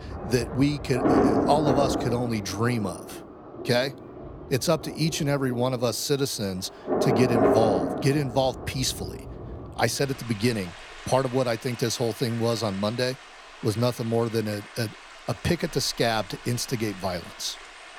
that we could all of us could only dream of okay it's up to each and every one of us citizens to get involved get involved peacefully i said at the beginning part of what i think this whole thing was on monday was nothing more than a, a, a picket to scab to instigate violence